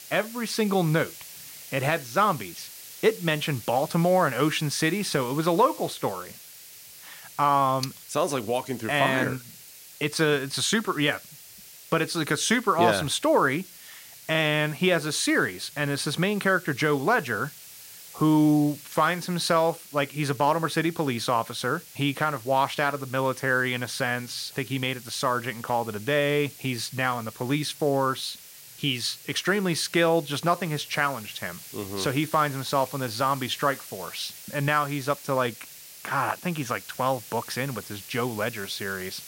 every single note. It had zombies. It mentioned Baltimore and Ocean City. So it was a local story. Um sounds like walking through fire. It's a it's a super yeah, but it's like a super yeah. awesome story. And he has a series, and it's this main character, Joe Ledger. Who finds himself like he's a Baltimore City police officer? He kind of washed out of the military in a sense. I think he made it to sergeant and called it a day. He's now in the police force. He's extremely skilled, just nothing has challenged him. Mm-hmm. So he finds himself in this zombie strike force. And now he's up to like, God, I think he's like 12 books in with his Joe Ledger series.